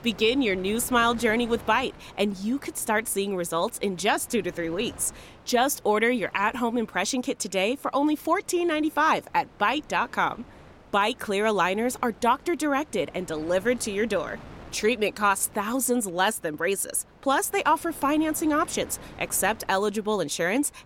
begin your new smile journey with bite and you could start seeing results in just two to three weeks just order your at-home impression kit today for only $14.95 at bite.com bite clear aligners are doctor-directed and delivered to your door treatment costs thousands less than braces plus they offer financing options accept eligible insurance